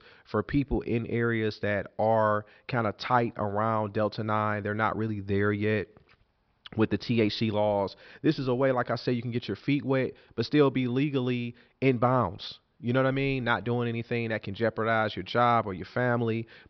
for people in areas that are kind of tight around Delta Nine, they're not really there yet with the THC laws. This is a way, like I said, you can get your feet wet but still be legally in bounds. You know what I mean? Not doing anything that can jeopardize your job or your family,